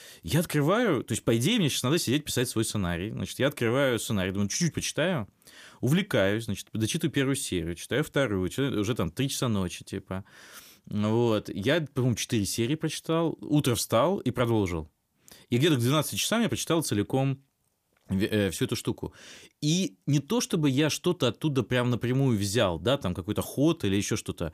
я открываю, то есть, по идее, мне сейчас надо сидеть, писать свой сценарий, значит, я открываю сценарий, думаю, чуть-чуть почитаю, увлекаюсь, значит, дочитываю первую серию, читаю вторую, читаю, уже там 3 часа ночи, типа, вот, я, по-моему, 4 серии прочитал, утро встал и продолжил, и где-то к 12 часам я прочитал целиком Всю эту штуку. И не то чтобы я что-то оттуда прям напрямую взял, да, там какой-то ход, или еще что-то,